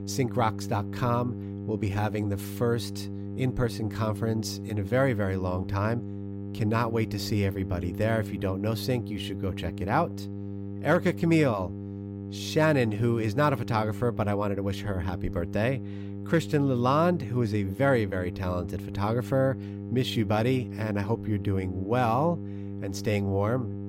SyncRocks.com will be having the first in-person conference in a very, very long time. Cannot wait to see everybody there. If you don't know Sync, you should go check it out. Erica Camille, Shannon, who is not a photographer, but I wanted to wish her a happy birthday. Christian Lalonde, who is a very, very talented photographer. Miss you, buddy. And I hope you're doing well and staying warm.